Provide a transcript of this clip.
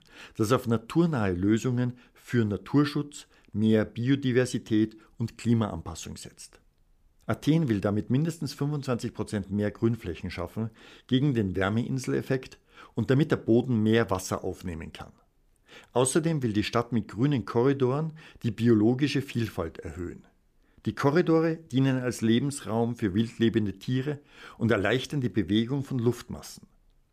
das auf naturnahe Lösungen für Naturschutz, mehr Biodiversität und Klimaanpassung setzt. Athen will damit mindestens 25 Prozent mehr Grünflächen schaffen gegen den Wärmeinseleffekt und damit der Boden mehr Wasser aufnehmen kann. Außerdem will die Stadt mit grünen Korridoren die biologische Vielfalt erhöhen. Die Korridore dienen als Lebensraum für wildlebende Tiere und erleichtern die Bewegung von Luftmassen.